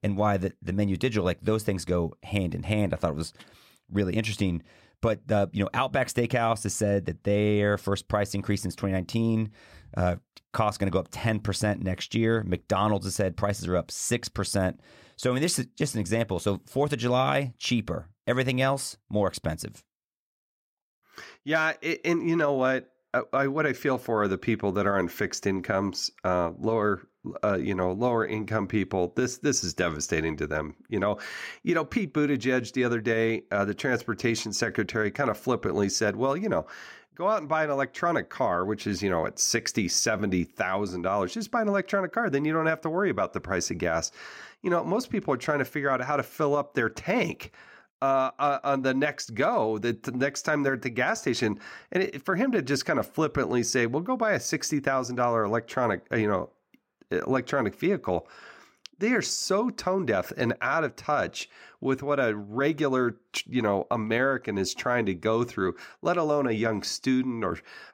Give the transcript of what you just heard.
and why the the menu digital like those things go hand in hand I thought it was really interesting. But, the, you know, Outback Steakhouse has said that their first price increase since 2019 uh, cost going to go up 10 percent next year. McDonald's has said prices are up 6 percent. So, I mean, this is just an example. So, 4th of July, cheaper. Everything else, more expensive. Yeah. It, and you know what? I, I What I feel for are the people that are on fixed incomes, uh, lower uh, you know, lower income people, this, this is devastating to them. You know, you know, Pete Buttigieg the other day, uh, the transportation secretary kind of flippantly said, well, you know, go out and buy an electronic car, which is, you know, at 60, $70,000, just buy an electronic car. Then you don't have to worry about the price of gas. You know, most people are trying to figure out how to fill up their tank uh, uh, on the next go the, t- the next time they're at the gas station. And it, for him to just kind of flippantly say, well, go buy a $60,000 electronic, uh, you know, Electronic vehicle, they are so tone deaf and out of touch with what a regular, you know, American is trying to go through. Let alone a young student or